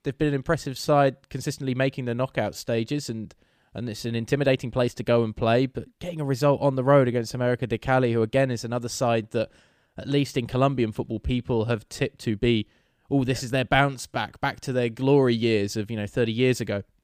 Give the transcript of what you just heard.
they've been an impressive side, consistently making the knockout stages and, and it's an intimidating place to go and play, but getting a result on the road against America De Cali, who again is another side that at least in Colombian football people have tipped to be oh, this is their bounce back, back to their glory years of, you know, thirty years ago.